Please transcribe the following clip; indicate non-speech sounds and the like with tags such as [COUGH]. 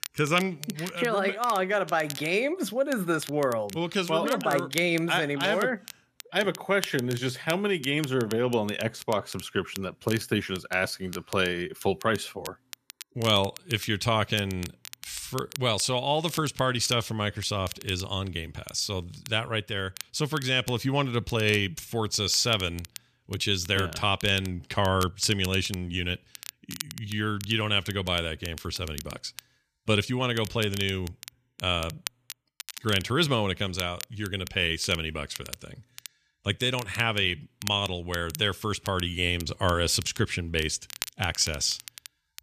I'm [LAUGHS] you're rem- like, oh, I gotta buy games. What is this world? Well, because well, we are not buy games I, anymore. I i have a question is just how many games are available on the xbox subscription that playstation is asking to play full price for well if you're talking for well so all the first party stuff from microsoft is on game pass so that right there so for example if you wanted to play forza 7 which is their yeah. top end car simulation unit you're, you don't have to go buy that game for 70 bucks but if you want to go play the new uh, Gran turismo when it comes out you're going to pay 70 bucks for that thing like they don't have a model where their first-party games are a subscription-based access